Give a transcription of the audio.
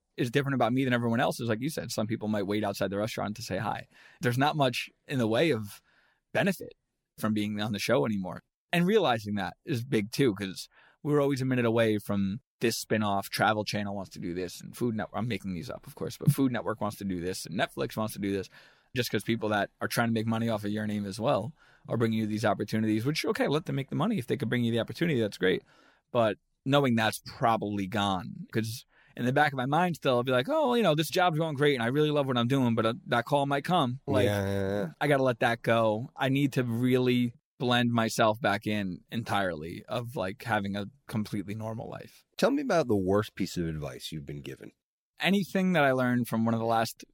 is different about me than everyone else is, like you said, some people might wait outside the restaurant to say hi. There's not much in the way of benefit from being on the show anymore. And realizing that is big too, because we were always a minute away from this spin-off travel channel wants to do this and food network i'm making these up of course but food network wants to do this and netflix wants to do this just because people that are trying to make money off of your name as well are bringing you these opportunities which okay let them make the money if they could bring you the opportunity that's great but knowing that's probably gone because in the back of my mind still i'll be like oh you know this job's going great and i really love what i'm doing but uh, that call might come like yeah. i gotta let that go i need to really blend myself back in entirely of like having a completely normal life. Tell me about the worst piece of advice you've been given. Anything that I learned from one of the last